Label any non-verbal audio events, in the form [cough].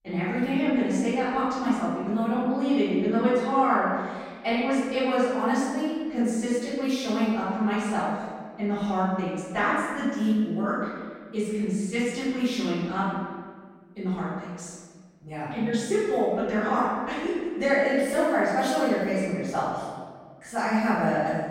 And every day I'm going to say that thought to myself, even though I don't believe it, even though it's hard. And it was, it was honestly consistently showing up for myself. In the hard things. That's the deep work is consistently showing up in the hard things. Yeah. And they're simple, but they're hard. [laughs] they're, it's so hard, especially when you're facing yourself. Because I have a, a